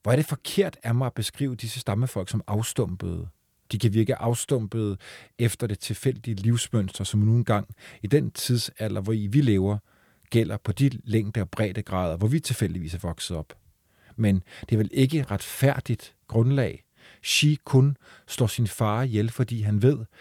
hvor er det forkert af mig at beskrive disse stammefolk som afstumpede? De kan virke afstumpede efter det tilfældige livsmønster, som nu engang i den tidsalder, hvor I, vi lever, gælder på de længde og bredde grader, hvor vi tilfældigvis er vokset op. Men det er vel ikke et retfærdigt grundlag. Xi kun står sin far ihjel, fordi han ved,